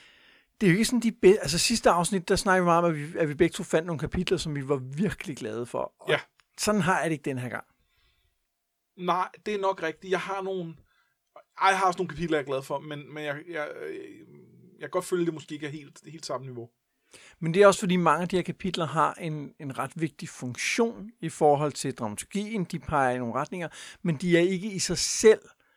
Det er jo ikke sådan de be- altså sidste afsnit, der snakkede vi meget om, at vi, at vi begge to fandt nogle kapitler, som vi var virkelig glade for. Og ja. Sådan har jeg det ikke den her gang. Nej, det er nok rigtigt. Jeg har nogle... Ej, jeg har også nogle kapitler, jeg er glad for, men, men jeg, jeg, kan godt føle, det måske ikke er helt, det er helt samme niveau. Men det er også, fordi mange af de her kapitler har en, en ret vigtig funktion i forhold til dramaturgien. De peger i nogle retninger, men de er ikke i sig selv